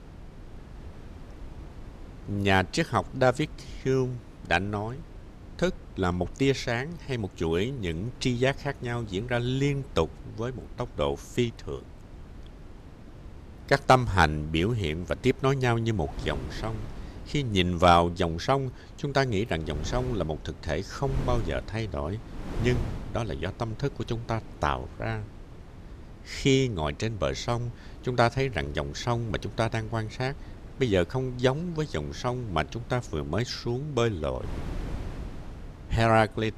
Nhà triết học David Hume đã nói, thức là một tia sáng hay một chuỗi những tri giác khác nhau diễn ra liên tục với một tốc độ phi thường các tâm hành biểu hiện và tiếp nối nhau như một dòng sông, khi nhìn vào dòng sông, chúng ta nghĩ rằng dòng sông là một thực thể không bao giờ thay đổi, nhưng đó là do tâm thức của chúng ta tạo ra. Khi ngồi trên bờ sông, chúng ta thấy rằng dòng sông mà chúng ta đang quan sát bây giờ không giống với dòng sông mà chúng ta vừa mới xuống bơi lội.